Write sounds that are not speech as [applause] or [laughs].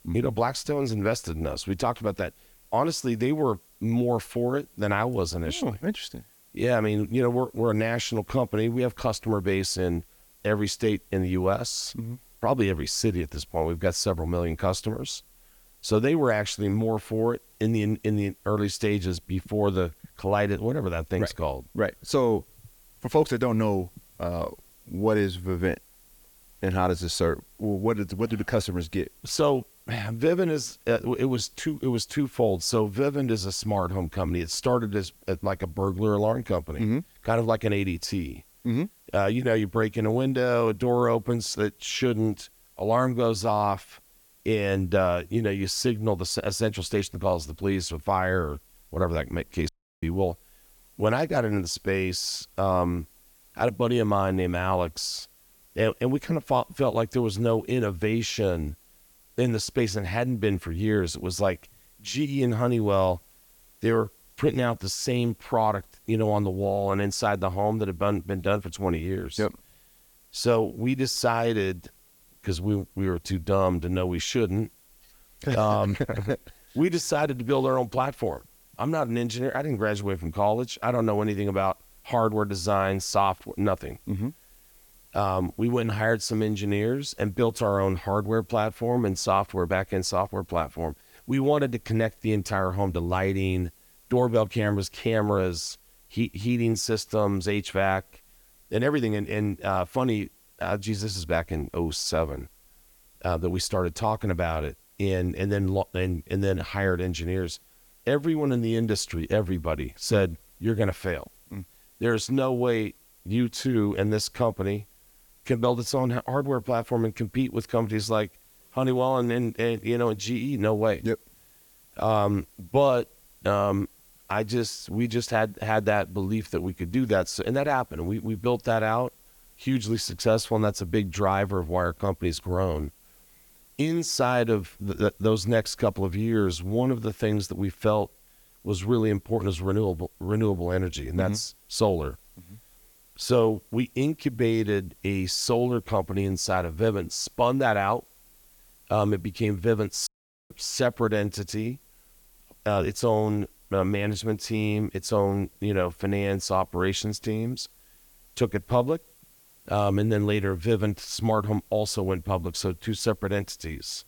You know, Blackstone's invested in us. We talked about that. Honestly, they were more for it than I was initially. Oh, interesting. Yeah, I mean, you know, we're, we're a national company. We have customer base in every state in the U.S., mm-hmm. probably every city at this point. We've got several million customers, so they were actually more for it in the in the early stages before the collided whatever that thing's right. called. Right. So, for folks that don't know, uh what is Vivint? And how does this start? Well, what did what do the customers get? So, man, Vivint is uh, it was two it was twofold. So, Vivint is a smart home company. It started as, as like a burglar alarm company, mm-hmm. kind of like an ADT. Mm-hmm. Uh, you know, you break in a window, a door opens that shouldn't, alarm goes off, and uh, you know you signal the a central station that calls the police or fire or whatever that case be. Well, when I got into the space, um, I had a buddy of mine named Alex. And we kind of felt like there was no innovation in the space, and hadn't been for years. It was like GE and Honeywell—they were printing out the same product, you know, on the wall and inside the home that had been, been done for 20 years. Yep. So we decided, because we we were too dumb to know we shouldn't, um, [laughs] we decided to build our own platform. I'm not an engineer. I didn't graduate from college. I don't know anything about hardware design, software, nothing. Mm-hmm. Um, we went and hired some engineers and built our own hardware platform and software back end software platform. We wanted to connect the entire home to lighting, doorbell cameras, cameras, he- heating systems, HVAC, and everything. And, and uh, funny, uh, geez, this is back in '07 uh, that we started talking about it. And and then lo- and and then hired engineers. Everyone in the industry, everybody said, "You're going to fail. Mm-hmm. There's no way you two and this company." can build its own hardware platform and compete with companies like Honeywell and and, and you know and GE no way. Yep. Um but um I just we just had had that belief that we could do that so and that happened. We we built that out hugely successful and that's a big driver of why our company's grown. Inside of the, the, those next couple of years one of the things that we felt was really important is renewable renewable energy and mm-hmm. that's solar. Mm-hmm. So we incubated a solar company inside of Vivint, spun that out. Um, it became Vivint Solar, separate entity, uh, its own uh, management team, its own you know finance operations teams. Took it public, um, and then later Vivint Smart Home also went public. So two separate entities.